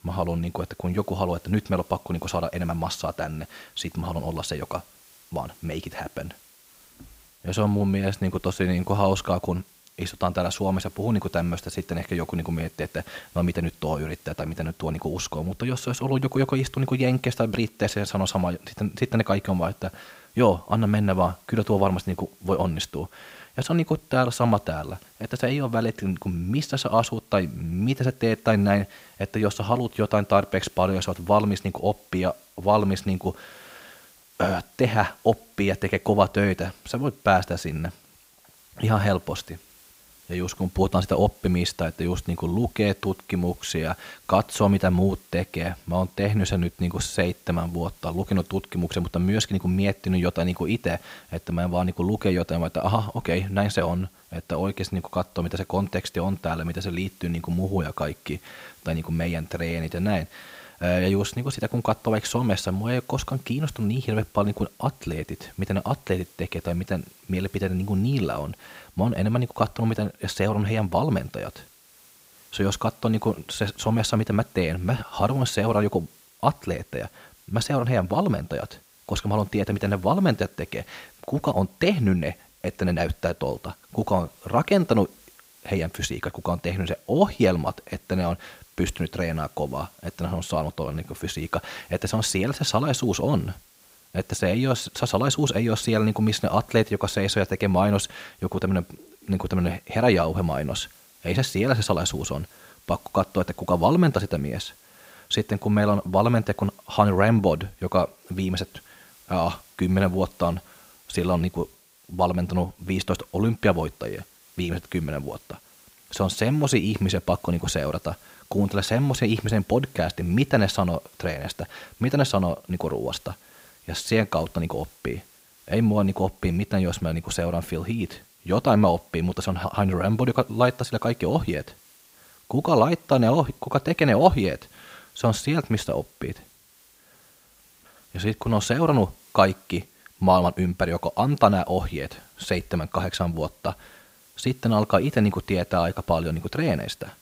Mä haluan, niinku, että kun joku haluaa, että nyt meillä on pakko niinku saada enemmän massaa tänne, sit mä haluan olla se, joka vaan make it happen. Ja se on mun mielestä tosi hauskaa, kun istutaan täällä Suomessa ja puhuu tämmöistä, sitten ehkä joku miettii, että no mitä nyt tuo yrittää tai mitä nyt tuo uskoo. Mutta jos olisi ollut joku, joka istui Jenkeissä tai Britteissä ja sanoo samaa, sitten, sitten ne kaikki on vaan, että joo, anna mennä vaan, kyllä tuo varmasti voi onnistua. Ja se on niin kuin täällä sama täällä, että se ei ole välttämättä, niin missä sä asut tai mitä sä teet tai näin, että jos sä haluat jotain tarpeeksi paljon, jos sä oot valmis niin kuin oppia, valmis... Niin kuin tehdä, oppia ja tekeä kova töitä, sä voit päästä sinne ihan helposti. Ja just kun puhutaan sitä oppimista, että just niin kuin lukee tutkimuksia, katsoo mitä muut tekee. Mä oon tehnyt sen nyt niin kuin seitsemän vuotta, lukenut tutkimuksia, mutta myöskin niin kuin miettinyt jotain niin itse, että mä en vaan niin kuin luke jotain, vaan että aha, okei, näin se on. Että oikeesti niin katsoo, mitä se konteksti on täällä, mitä se liittyy niin muuhun ja kaikki, tai niin kuin meidän treenit ja näin. Ja just niin sitä, kun katsoo vaikka somessa, mua ei ole koskaan kiinnostunut niin hirveän paljon niin kuin atleetit, mitä ne atleetit tekee tai mitä mielipiteitä niin kuin niillä on. Mä enemmän niin kuin katsonut, mitä seuran heidän valmentajat. So, jos katsoo niin se somessa, mitä mä teen, mä minä seuraan joku atleetteja. Mä seuran heidän valmentajat, koska mä haluan tietää, mitä ne valmentajat tekee. Kuka on tehnyt ne, että ne näyttää tuolta? Kuka on rakentanut heidän fysiikat, kuka on tehnyt se ohjelmat, että ne on pystynyt treenaamaan kovaa, että ne on saanut olla niin fysiikan. että se on siellä se salaisuus on. Että se, ei ole, se salaisuus ei ole siellä, niin kuin missä ne atleet, joka seisoo ja tekee mainos, joku tämmöinen, niin kuin mainos. Ei se siellä se salaisuus on. Pakko katsoa, että kuka valmentaa sitä mies. Sitten kun meillä on valmentaja kuin Han Rambod, joka viimeiset kymmenen äh, vuotta on, sillä on niin kuin valmentanut 15 olympiavoittajia viimeiset kymmenen vuotta. Se on semmoisia ihmisiä pakko niinku, seurata, kuuntele semmoisen ihmisen podcastin, mitä ne sanoo treenestä, mitä ne sanoo niinku ruoasta, ja sen kautta niinku oppii. Ei mua niinku oppii mitään, jos mä niinku seuraan Phil Heath. Jotain mä oppii, mutta se on Heiner Rambo, joka laittaa sille kaikki ohjeet. Kuka laittaa ne ohjeet, kuka tekee ne ohjeet? Se on sieltä, mistä oppii. Ja sit kun on seurannut kaikki maailman ympäri, joka antaa nämä ohjeet 7-8 vuotta, sitten alkaa itse tietää aika paljon treeneistä.